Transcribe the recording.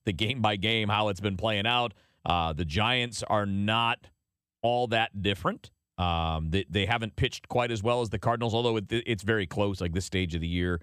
the game by game how it's been playing out uh, the giants are not all that different um they, they haven't pitched quite as well as the cardinals although it, it's very close like this stage of the year